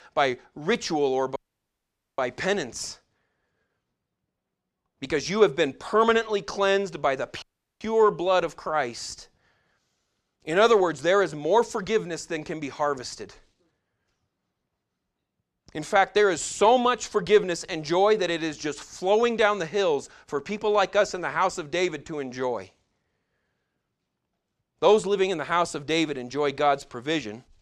by ritual or by penance. Because you have been permanently cleansed by the pure blood of Christ. In other words, there is more forgiveness than can be harvested. In fact, there is so much forgiveness and joy that it is just flowing down the hills for people like us in the house of David to enjoy. Those living in the house of David enjoy God's provision.